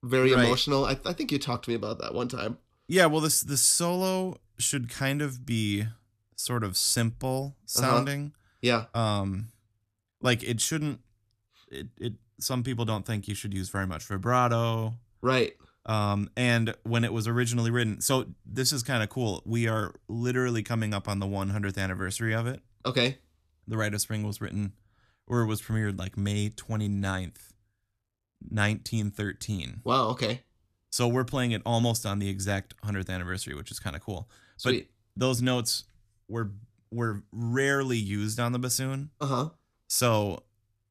very right. emotional i th- i think you talked to me about that one time yeah well this the solo should kind of be sort of simple uh-huh. sounding yeah um like it shouldn't it it. some people don't think you should use very much vibrato right um and when it was originally written so this is kind of cool we are literally coming up on the 100th anniversary of it okay the rite of spring was written or it was premiered like may 29th 1913 Wow, okay so we're playing it almost on the exact 100th anniversary which is kind of cool Sweet. but those notes were were rarely used on the bassoon. Uh-huh. So